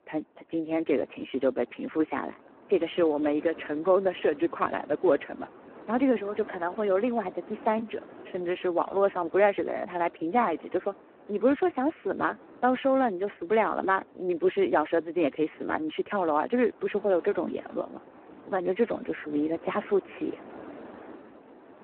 他他今天这个情绪就被平复下来了，这个是我们一个成功的设置跨栏的过程吧。然后这个时候就可能会有另外的第三者，甚至是网络上不认识的人，他来评价一句，就说你不是说想死吗？刀收了你就死不了了吗？你不是咬舌自尽也可以死吗？你去跳楼啊？就是不是会有这种言论吗？我感觉这种就属于一个加速器、啊，嗯